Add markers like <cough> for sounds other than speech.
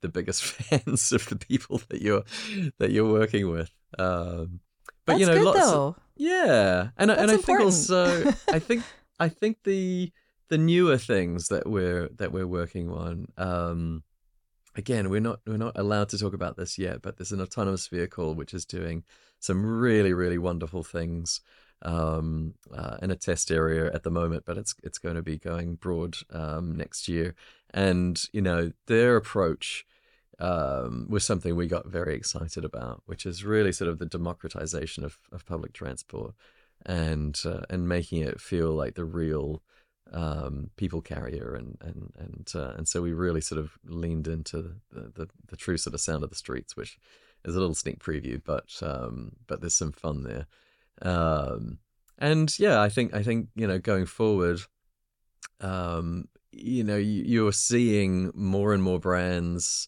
the biggest fans of the people that you're that you're working with um but That's you know lots of, yeah and That's and important. i think also i think <laughs> i think the the newer things that we're that we're working on, um, again, we're not we're not allowed to talk about this yet. But there's an autonomous vehicle which is doing some really really wonderful things um, uh, in a test area at the moment. But it's it's going to be going broad um, next year. And you know their approach um, was something we got very excited about, which is really sort of the democratization of, of public transport and uh, and making it feel like the real um, people carrier and and and uh, and so we really sort of leaned into the, the the true sort of sound of the streets, which is a little sneak preview, but um, but there's some fun there. Um, and yeah, I think I think you know going forward, um, you know you, you're seeing more and more brands,